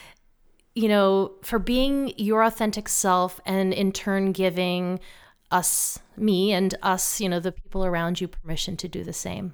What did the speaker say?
you know, for being your authentic self and in turn giving us, me and us, you know, the people around you, permission to do the same.